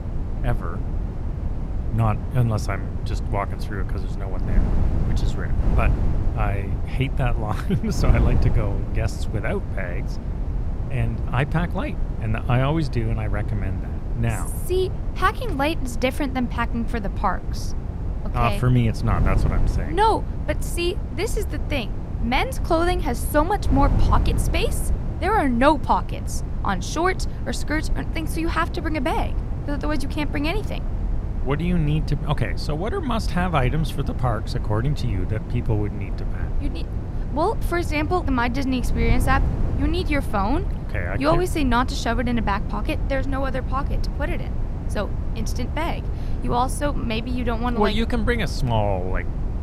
ever. Not unless I'm just walking through it because there's no one there, which is rare. But I hate that line, so I like to go guests without bags, and I pack light, and I always do, and I recommend that. Now, see, packing light is different than packing for the parks. Okay, not for me, it's not. That's what I'm saying. No, but see, this is the thing: men's clothing has so much more pocket space. There are no pockets on shorts or skirts or things, so you have to bring a bag because otherwise you can't bring anything. What do you need to? Okay, so what are must-have items for the parks, according to you, that people would need to pack? You need, well, for example, the My Disney Experience app. You need your phone. Okay, I. You can't, always say not to shove it in a back pocket. There's no other pocket to put it in, so instant bag. You also maybe you don't want to. Well, like, you can bring a small like